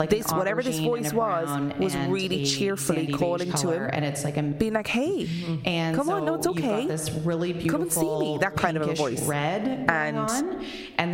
this, whatever this voice was, was really cheerfully calling to him, being like, hey, come on. No, it's okay. Come and see me. That kind of a voice. And